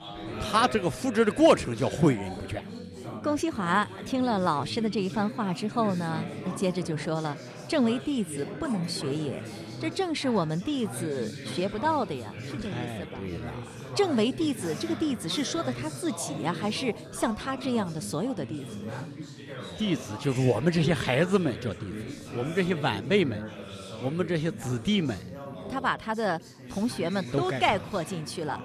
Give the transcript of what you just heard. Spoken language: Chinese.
他这个复制的过程叫诲人不倦。龚锡华听了老师的这一番话之后呢，接着就说了：“正为弟子不能学也，这正是我们弟子学不到的呀，是这意思吧？”“对了。”“正为弟子，这个弟子是说的他自己呀、啊，还是像他这样的所有的弟子呢？”“弟子就是我们这些孩子们叫弟子，我们这些晚辈们，我们这些子弟们。”他把他的同学们都概括进去了,